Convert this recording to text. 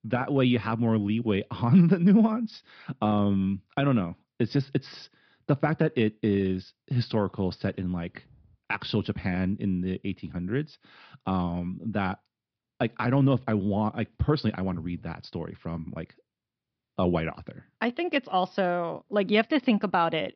that way you have more leeway on the nuance. Um, I don't know. It's just, it's the fact that it is historical set in like actual Japan in the 1800s. Um, that, like, I don't know if I want, like, personally, I want to read that story from like a white author. I think it's also like you have to think about it